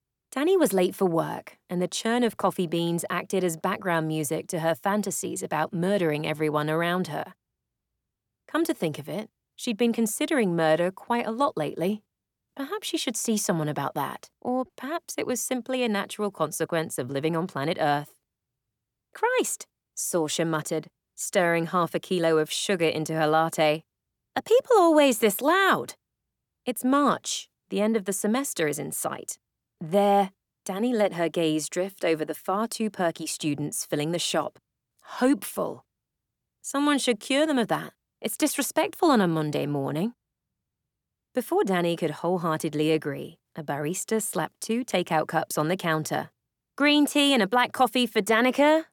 Danny was late for work, and the churn of coffee beans acted as background music to her fantasies about murdering everyone around her. Come to think of it, she'd been considering murder quite a lot lately. Perhaps she should see someone about that, or perhaps it was simply a natural consequence of living on planet Earth. Christ, Sorsha muttered, stirring half a kilo of sugar into her latte. Are people always this loud? It's March. The end of the semester is in sight. There, Danny let her gaze drift over the far too perky students filling the shop. Hopeful. Someone should cure them of that. It's disrespectful on a Monday morning. Before Danny could wholeheartedly agree, a barista slapped two takeout cups on the counter. Green tea and a black coffee for Danica.